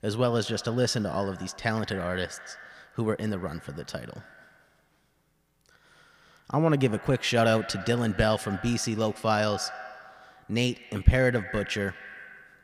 as well as just to listen to all of these talented artists who were in the run for the title. I want to give a quick shout out to Dylan Bell from B C Local Files. Nate, Imperative Butcher,